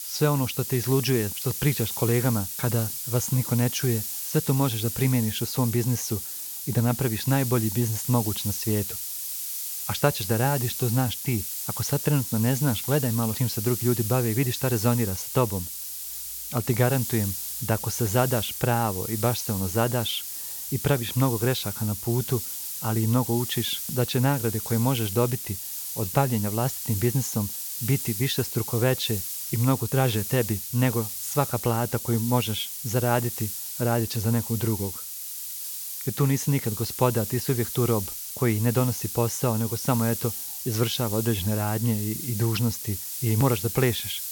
sve ono što te izluđuje, što pričaš kolegama kada vas niko ne čuje, sve to možeš da primijeniš u svom biznisu i da napraviš najbolji biznis moguć na svijetu. A šta ćeš da radiš, to znaš ti. Ako sad trenutno ne znaš, gledaj malo čim se drugi ljudi bave i vidi šta rezonira sa tobom. Ali ti garantujem da ako se zadaš pravo i baš se ono zadaš i praviš mnogo grešaka na putu, ali i mnogo učiš, da će nagrade koje možeš dobiti bavljenja vlastitim biznisom, biti više strukoveće i mnogo traže tebi, nego svaka plata koju možeš zaraditi, radit će za nekog drugog. Jer tu nisi nikad gospoda, ti su uvijek tu rob koji ne donosi posao, nego samo, eto, izvršava određene radnje i, i dužnosti i moraš da plešeš,